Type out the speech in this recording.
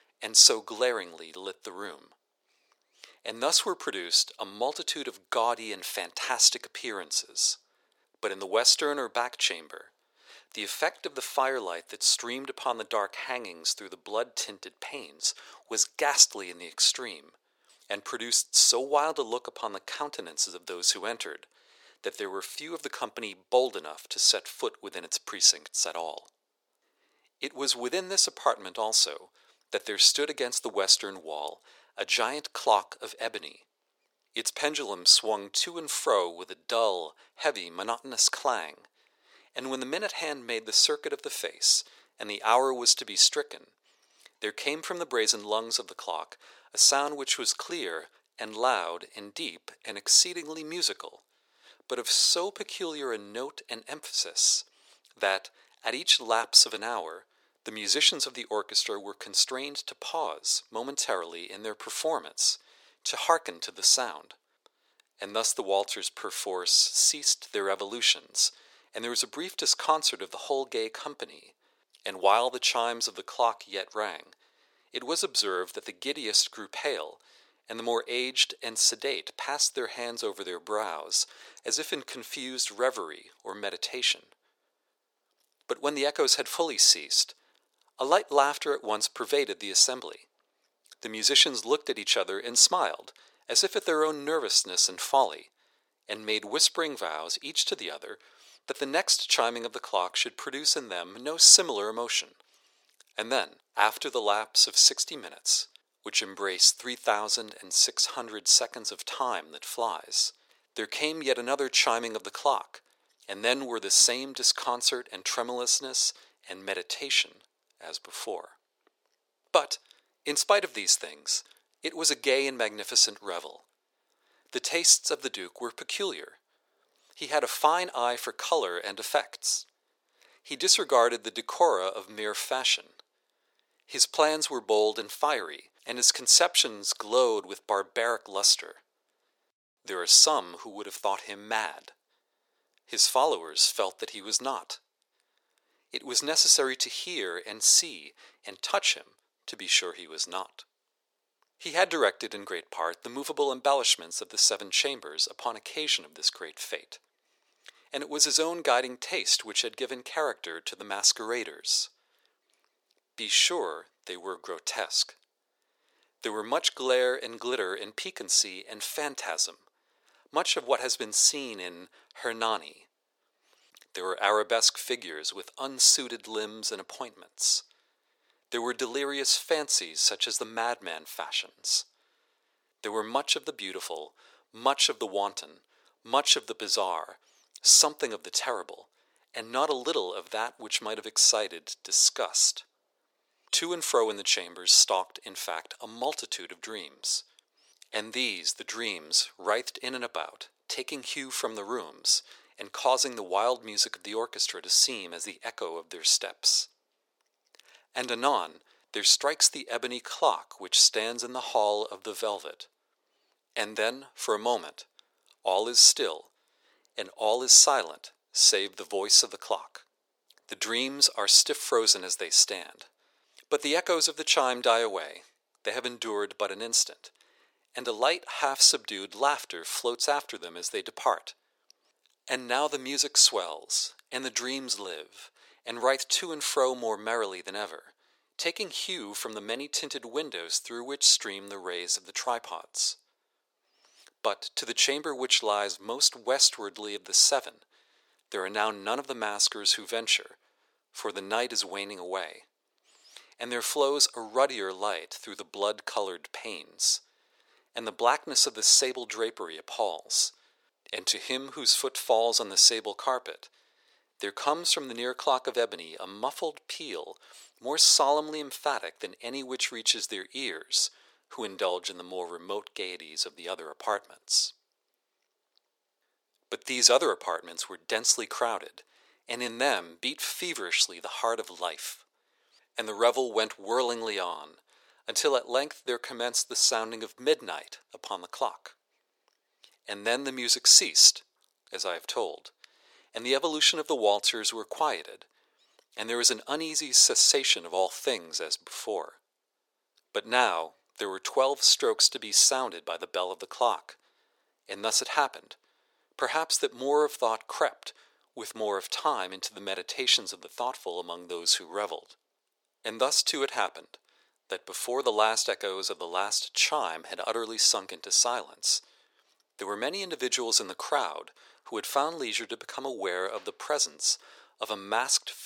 And so glaringly lit the room. And thus were produced a multitude of gaudy and fantastic appearances. But in the western or back chamber, the effect of the firelight that streamed upon the dark hangings through the blood tinted panes was ghastly in the extreme, and produced so wild a look upon the countenances of those who entered that there were few of the company bold enough to set foot within its precincts at all. It was within this apartment also. That there stood against the western wall a giant clock of ebony. Its pendulum swung to and fro with a dull, heavy, monotonous clang. And when the minute hand made the circuit of the face, and the hour was to be stricken, there came from the brazen lungs of the clock a sound which was clear and loud and deep and exceedingly musical, but of so peculiar a note and emphasis that, at each lapse of an hour, the musicians of the orchestra were constrained to pause momentarily in their performance to hearken to the sound. And thus the waltzers perforce ceased their evolutions, and there was a brief disconcert of the whole gay company. And while the chimes of the clock yet rang, it was observed that the giddiest grew pale, and the more aged and sedate passed their hands over their brows, as if in confused reverie or meditation. But when the echoes had fully ceased, a light laughter at once pervaded the assembly. The musicians looked at each other and smiled, as if at their own nervousness and folly, and made whispering vows each to the other that the next chiming of the clock should produce in them no similar emotion. And then, after the lapse of sixty minutes, which embrace three thousand and six hundred seconds of time that flies, there came yet another chiming of the clock, and then were the same disconcert and tremulousness and meditation as before but in spite of these things it was a gay and magnificent revel the tastes of the duke were peculiar he had a fine eye for colour and effects he disregarded the decorum of mere fashion his plans were bold and fiery and his conceptions glowed with barbaric lustre there are some who would have thought him mad his followers felt that he was not it was necessary to hear and see and touch him to be sure he was not. He had directed in great part the movable embellishments of the seven chambers upon occasion of this great fate, and it was his own guiding taste which had given character to the masqueraders. Be sure they were grotesque. there were much glare and glitter and piquancy and phantasm, much of what has been seen in Hernani. There were arabesque figures with unsuited limbs and appointments. There were delirious fancies such as the madman fashions. There were much of the beautiful, much of the wanton, much of the bizarre, something of the terrible, and not a little of that which might have excited disgust. To and fro in the chambers stalked, in fact, a multitude of dreams. And these, the dreams, writhed in and about, taking hue from the rooms. And causing the wild music of the orchestra to seem as the echo of their steps. And anon there strikes the ebony clock which stands in the hall of the velvet. And then, for a moment, all is still and all is silent save the voice of the clock. The dreams are stiff frozen as they stand. But the echoes of the chime die away, they have endured but an instant, and a light, half subdued laughter floats after them as they depart. And now the music swells, and the dreams live, and writhe to and fro more merrily than ever, taking hue from the many tinted windows through which stream the rays of the tripods. But to the chamber which lies most westwardly of the seven, there are now none of the maskers who venture, for the night is waning away, and there flows a ruddier light through the blood colored panes, and the blackness of the sable drapery appals. And to him whose foot falls on the sable carpet, there comes from the near clock of ebony a muffled peal more solemnly emphatic than any which reaches their ears, who indulge in the more remote gaieties of the other apartments. But these other apartments were densely crowded, and in them beat feverishly the heart of life, and the revel went whirlingly on, until at length there commenced the sounding of midnight upon the clock. And then the music ceased, as I have told, and the evolution of the waltzers were quieted, and there was an uneasy cessation of all things as before. But now there were twelve strokes to be sounded by the bell of the clock, and thus it happened, perhaps, that more of thought crept, with more of time, into the meditations of the thoughtful among those who revelled. And thus, too, it happened, that before the last echoes of the last chime had utterly sunk into silence, there were many individuals in the crowd who had found leisure to become aware of the presence of a masked